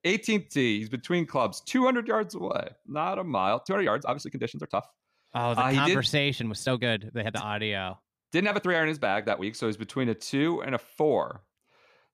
18th tee, he's between clubs. 200 yards away. Not a mile. 200 yards. Obviously, conditions are tough. Oh, the uh, conversation was so good. They had the d- audio. Didn't have a three iron in his bag that week, so he's between a two and a four.